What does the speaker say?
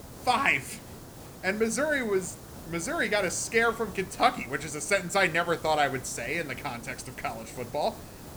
Five. And Missouri was Missouri got a scare from Kentucky, which is a sentence I never thought I would say in the context of college football.